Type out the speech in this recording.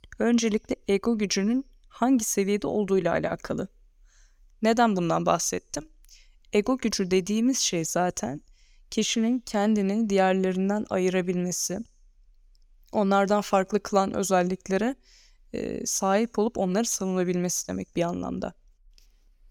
Öncelikle ego gücünün hangi seviyede olduğu ile alakalı. Neden bundan bahsettim? Ego gücü dediğimiz şey zaten kişinin kendini diğerlerinden ayırabilmesi, onlardan farklı kılan özelliklere sahip olup onları savunabilmesi demek bir anlamda.